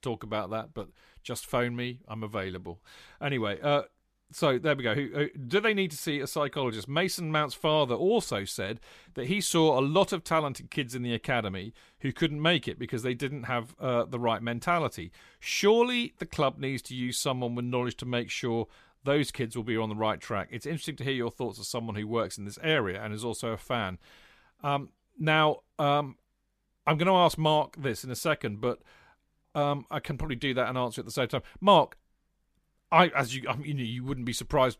talk about that, but just phone me. I'm available. Anyway. Uh, so there we go. Who, who, do they need to see a psychologist? Mason Mount's father also said that he saw a lot of talented kids in the academy who couldn't make it because they didn't have uh, the right mentality. Surely the club needs to use someone with knowledge to make sure those kids will be on the right track. It's interesting to hear your thoughts as someone who works in this area and is also a fan. Um, now, um, I'm going to ask Mark this in a second, but um, I can probably do that and answer at the same time. Mark. I as you I mean, you wouldn't be surprised